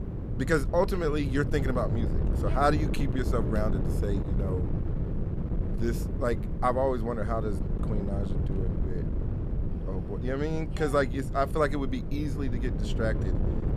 because ultimately you're thinking about music. So how do you keep yourself grounded to say, you know, this like I've always wondered how does Queen Naja do it with Oh boy, you know what I mean? Because yeah. like it's, I feel like it would be easily to get distracted